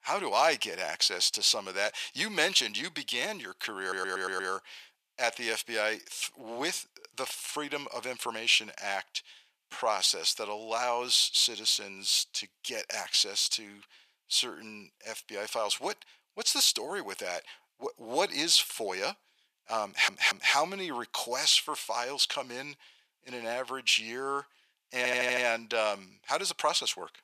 how do I get access to some of that? You mentioned you began your career at the FBI th- with the Freedom of Information Act process that allows citizens to get access to certain FBI files. What What's the story with that? What, what is FOIA? Um, how many requests for files come in in an average year, and um, how does the process work?